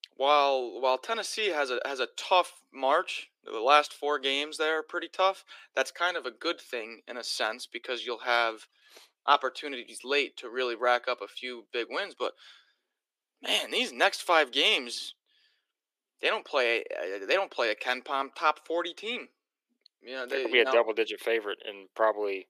While while Tennessee has a has a tough March, the last four games there are pretty tough. That's kind of a good thing in a sense because you'll have opportunities late to really rack up a few big wins. But man, these next five games they don't play they don't play a Ken Palm top forty team. Yeah, you know, they there could be a know, double digit favorite in probably